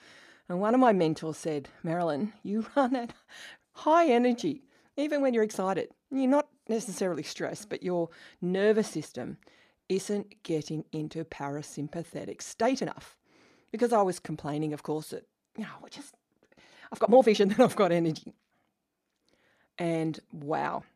And one of my mentors said, Marilyn, you run at high energy, even when you're excited. You're not necessarily stressed, but your nervous system isn't getting into a parasympathetic state enough. Because I was complaining, of course, that, you know, just, I've got more vision than I've got energy. And wow.